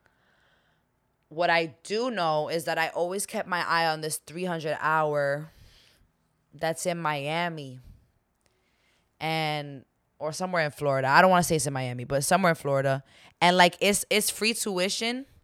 what i do know is that i always kept my eye on this 300 hour that's in miami and or somewhere in florida i don't want to say it's in miami but somewhere in florida and like it's it's free tuition